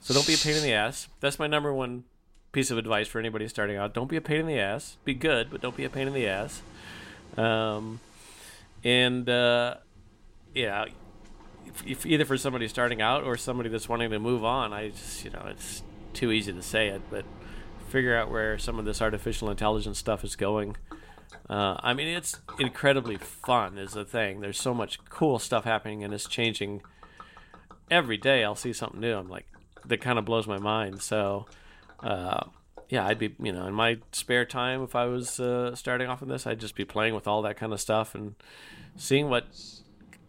so don't be a pain in the ass that's my number one piece of advice for anybody starting out don't be a pain in the ass be good but don't be a pain in the ass um, and uh, yeah if, if either for somebody starting out or somebody that's wanting to move on i just you know it's too easy to say it but figure out where some of this artificial intelligence stuff is going uh, I mean, it's incredibly fun, is the thing. There's so much cool stuff happening, and it's changing every day. I'll see something new. I'm like, that kind of blows my mind. So, uh, yeah, I'd be, you know, in my spare time, if I was uh, starting off in this, I'd just be playing with all that kind of stuff and seeing what.